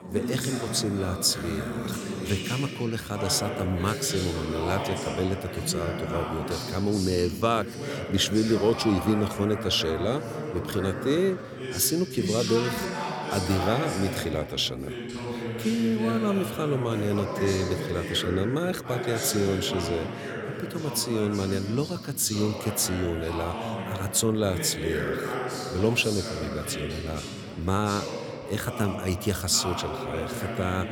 ואיך הם רוצים להצליח, וכמה כל אחד עשה את המקסימום על מנת לקבל את התוצאה הטובה ביותר, כמה הוא נאבק בשביל לראות שהוא הביא נכון את השאלה, מבחינתי עשינו כברת דרך אדירה מתחילת השנה. כי וואלה, המבחן לא מעניין אותי בתחילת השנה, מה אכפת לי הציון שזה? ופתאום הציון מעניין, לא רק הציון כציון, אלא הרצון להצליח. ולא משנה כרגע הציון, אלא מה, איך אתה, ההתייחסות שלך, איך אתה,